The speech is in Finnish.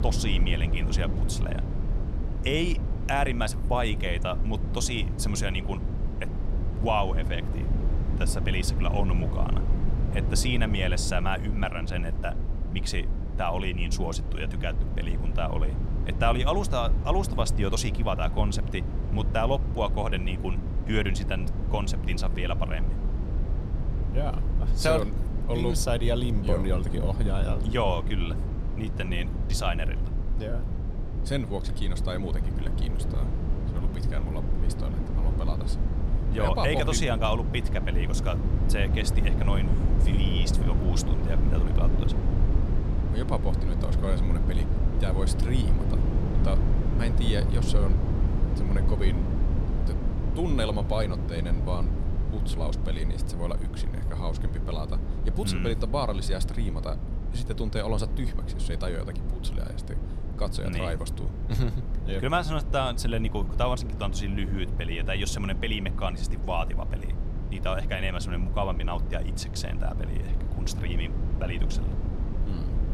tosi mielenkiintoisia putsleja. Ei äärimmäisen vaikeita, mutta tosi semmoisia niin kuin, wow-efekti tässä pelissä kyllä on mukana. Että siinä mielessä mä ymmärrän sen, että miksi tämä oli niin suosittu ja tykätty peli kuin tämä oli. Että tämä oli alusta, alustavasti jo tosi kiva tämä konsepti, mutta tämä loppua kohden niin kuin hyödynsi tämän konseptinsa vielä paremmin. Yeah. Se, se on ollut Inside ja limbion ohjaajalla. ohjaajalta. Joo, kyllä. Niiden niin designerilta. Yeah. Sen vuoksi kiinnostaa ja muutenkin kyllä kiinnostaa. Se on ollut pitkään mulla listoilla, että mä haluan pelata sen. Joo, eikä pohtin... tosiaankaan ollut pitkä peli, koska se kesti ehkä noin 5-6 tuntia, kun mitä tuli pelattua se. Mä oon jopa pohtinut, että olisiko semmoinen peli, mitä voi striimata, mutta mä en tiedä, jos se on semmoinen kovin tunnelmapainotteinen, painotteinen, vaan putselauspeli, niin sit se voi olla yksin ehkä hauskempi pelata. Ja putselipelit hmm. on vaarallisia ja striimata, ja sitten tuntee olonsa tyhmäksi, jos ei tajua jotakin putslia, ja sitten katsojat niin. raivastuu. Kyllä mä sanon, että tämä on tämän varsinkin tämän on tosi lyhyt peli, ja tämä ei ole semmoinen pelimekkaanisesti vaativa peli, niin tämä on ehkä enemmän mukavampi nauttia itsekseen tämä peli, ehkä, kuin striimin välityksellä.